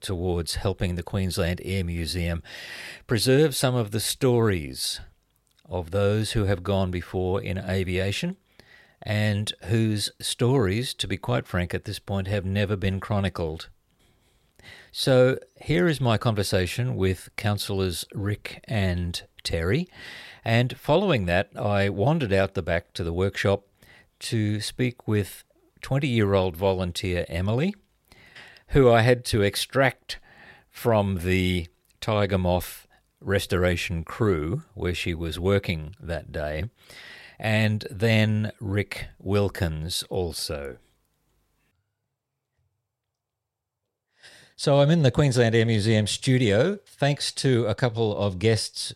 towards helping the Queensland Air Museum preserve some of the stories of those who have gone before in aviation. And whose stories, to be quite frank at this point, have never been chronicled. So here is my conversation with counselors Rick and Terry. And following that, I wandered out the back to the workshop to speak with 20 year old volunteer Emily, who I had to extract from the Tiger Moth restoration crew where she was working that day and then Rick Wilkins also. So I'm in the Queensland Air Museum studio. Thanks to a couple of guests